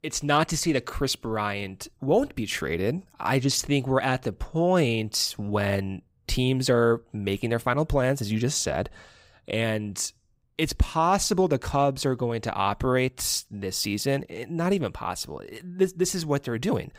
It's not to say that Chris Bryant won't be traded. I just think we're at the point when teams are making their final plans, as you just said, and it's possible the Cubs are going to operate this season. It, not even possible. It, this, this is what they're doing.